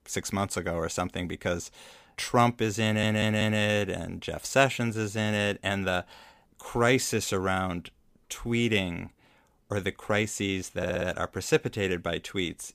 six months ago or something because Trump is in it and Jeff Sessions is in it and the crisis around tweeting or the crises that are precipitated by tweets